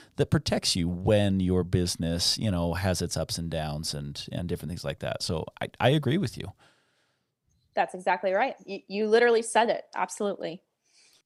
that protects you when your business, you know, has its ups and downs and and different things like that. So I, I agree with you. That's exactly right. You, you literally said it. Absolutely.